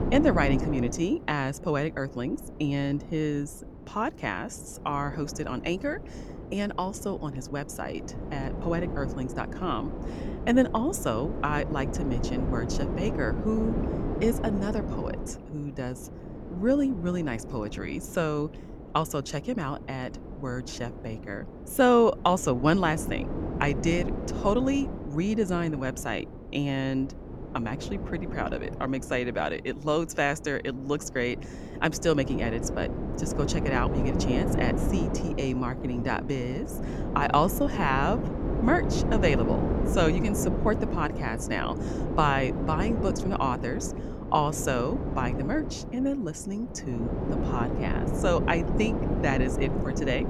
in the writing community as Poetic Earthlings. And his podcasts are hosted on Anchor and also on his website at poeticearthlings.com. And then also, i like to mention Word Chef Baker, who is another poet who does really, really nice poetry. So, also check him out at word Chef baker so also one last thing i did totally redesign the website and i'm actually pretty proud of it i'm excited about it it loads faster it looks great i'm still making edits but just go check it out when you get a chance at ctamarketing.biz i also have merch available so you can support the podcast now by buying books from the authors also, buying the merch and then listening to the podcast. So, I think that is it for today.